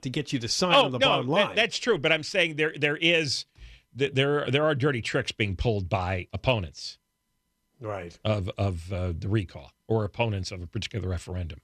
to get you to sign oh, on the no, bottom line. That, that's true. But I'm saying there, there is there, there are dirty tricks being pulled by opponents. Right. Of, of uh, the recall or opponents of a particular referendum.